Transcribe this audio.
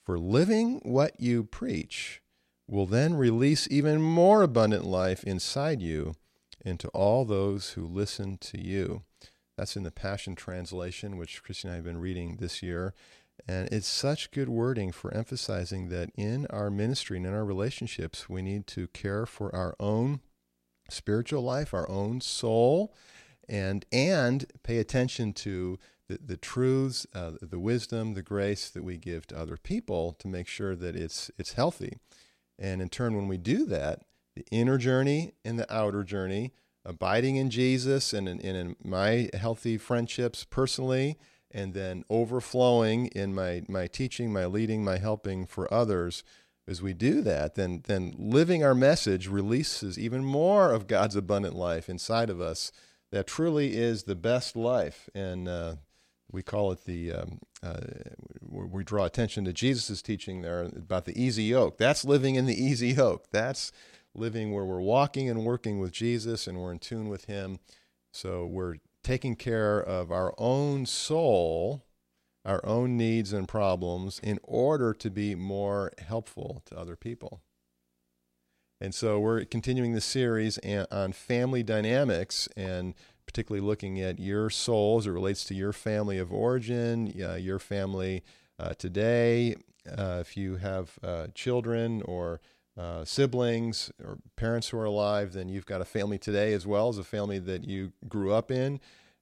for living what you preach will then release even more abundant life inside you and to all those who listen to you. That's in the Passion Translation, which Christian and I have been reading this year. And it's such good wording for emphasizing that in our ministry and in our relationships, we need to care for our own spiritual life, our own soul, and and pay attention to the, the truths, uh, the wisdom, the grace that we give to other people to make sure that it's it's healthy. And in turn, when we do that, the inner journey and the outer journey, abiding in Jesus and in, and in my healthy friendships personally, and then overflowing in my my teaching, my leading, my helping for others. As we do that, then then living our message releases even more of God's abundant life inside of us. That truly is the best life, and uh, we call it the. Um, uh, we draw attention to Jesus' teaching there about the easy yoke. That's living in the easy yoke. That's Living where we're walking and working with Jesus and we're in tune with Him. So we're taking care of our own soul, our own needs and problems in order to be more helpful to other people. And so we're continuing the series on family dynamics and particularly looking at your soul as it relates to your family of origin, your family today. If you have children or uh, siblings or parents who are alive then you've got a family today as well as a family that you grew up in